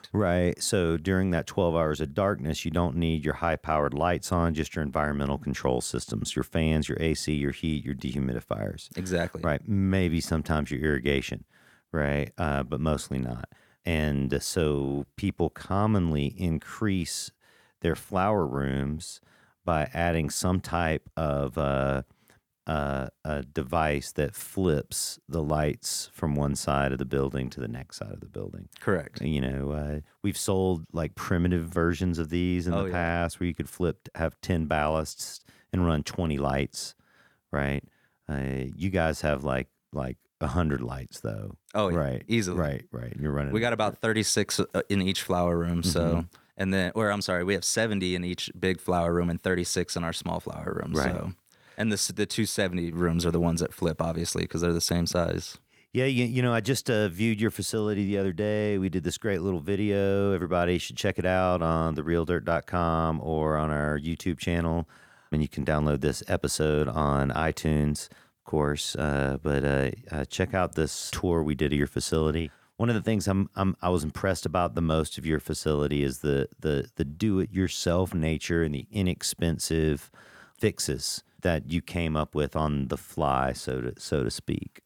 Right. So during that 12 hours of darkness, you don't need your high powered lights on, just your environmental control systems, your fans, your AC, your heat, your dehumidifiers. Exactly. Right. Maybe sometimes your irrigation. Right. Uh, but mostly not. And so people commonly increase their flower rooms by adding some type of. Uh, uh, a device that flips the lights from one side of the building to the next side of the building correct and, you know uh, we've sold like primitive versions of these in oh, the yeah. past where you could flip have 10 ballasts and run 20 lights right uh, you guys have like like 100 lights though oh right yeah. easily right right you're running we got about it. 36 in each flower room so mm-hmm. and then or i'm sorry we have 70 in each big flower room and 36 in our small flower room right. so and the, the 270 rooms are the ones that flip obviously because they're the same size yeah you, you know i just uh, viewed your facility the other day we did this great little video everybody should check it out on the realdirt.com or on our youtube channel I and mean, you can download this episode on itunes of course uh, but uh, uh, check out this tour we did of your facility one of the things I'm, I'm, i was impressed about the most of your facility is the the, the do-it-yourself nature and the inexpensive fixes that you came up with on the fly so to so to speak